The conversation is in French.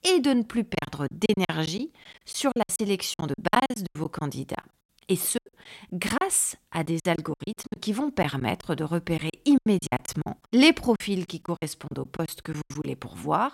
et de ne plus perdre d'énergie sur la sélection de base de vos candidats. Et ce, grâce à des algorithmes qui vont permettre de repérer immédiatement les profils qui correspondent au poste que vous voulez pourvoir